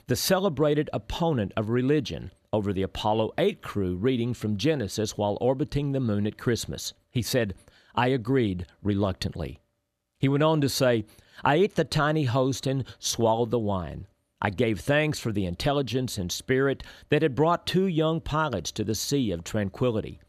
the celebrated opponent of religion, over the Apollo 8 crew reading from Genesis while orbiting the moon at Christmas. He said, I agreed reluctantly. He went on to say, I ate the tiny host and swallowed the wine. I gave thanks for the intelligence and spirit that had brought two young pilots to the sea of tranquility.